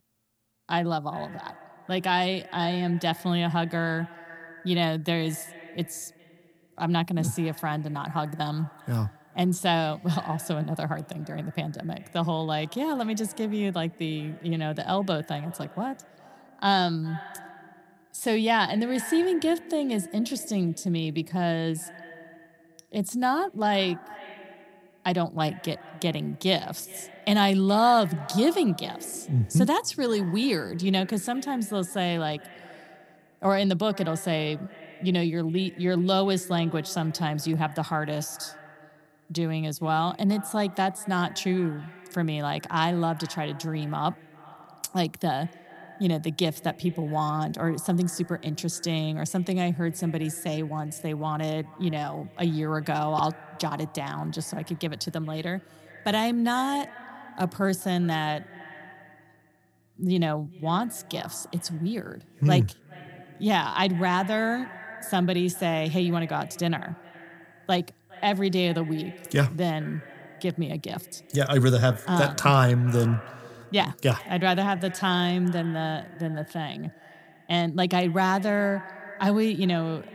i love all of that like i i am definitely a hugger you know there is it's i'm not going to see a friend and not hug them yeah and so also another hard thing during the pandemic the whole like yeah let me just give you like the you know the elbow thing it's like what um so yeah and the receiving gift thing is interesting to me because it's not like i don't like get getting gifts and I love giving gifts, mm-hmm. so that's really weird, you know. Because sometimes they'll say, like, or in the book it'll say, you know, your le- your lowest language sometimes you have the hardest doing as well. And it's like that's not true for me. Like I love to try to dream up, like the, you know, the gift that people want or something super interesting or something I heard somebody say once they wanted, you know, a year ago. I'll jot it down just so I could give it to them later. But I'm not. A person that you know wants gifts—it's weird. Mm. Like, yeah, I'd rather somebody say, "Hey, you want to go out to dinner," like every day of the week, yeah, than give me a gift. Yeah, I'd rather have that um, time than, yeah, yeah, I'd rather have the time than the than the thing. And like, I'd rather I would, you know,